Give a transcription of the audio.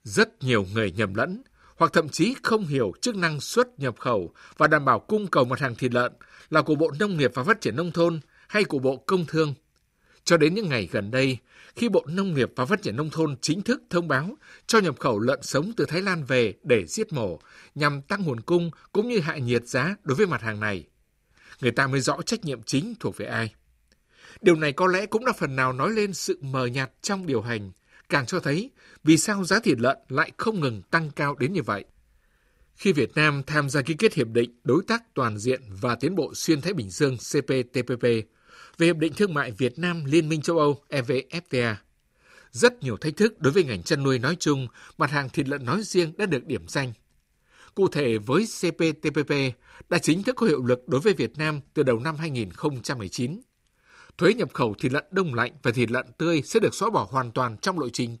Rất nhiều người nhầm lẫn hoặc thậm chí không hiểu chức năng xuất nhập khẩu và đảm bảo cung cầu mặt hàng thịt lợn là của Bộ Nông nghiệp và Phát triển Nông thôn hay của Bộ Công thương cho đến những ngày gần đây khi bộ nông nghiệp và phát triển nông thôn chính thức thông báo cho nhập khẩu lợn sống từ thái lan về để giết mổ nhằm tăng nguồn cung cũng như hạ nhiệt giá đối với mặt hàng này người ta mới rõ trách nhiệm chính thuộc về ai điều này có lẽ cũng đã phần nào nói lên sự mờ nhạt trong điều hành càng cho thấy vì sao giá thịt lợn lại không ngừng tăng cao đến như vậy khi việt nam tham gia ký kết hiệp định đối tác toàn diện và tiến bộ xuyên thái bình dương cptpp về Hiệp định Thương mại Việt Nam Liên minh châu Âu EVFTA. Rất nhiều thách thức đối với ngành chăn nuôi nói chung, mặt hàng thịt lợn nói riêng đã được điểm danh. Cụ thể với CPTPP đã chính thức có hiệu lực đối với Việt Nam từ đầu năm 2019. Thuế nhập khẩu thịt lợn đông lạnh và thịt lợn tươi sẽ được xóa bỏ hoàn toàn trong lộ trình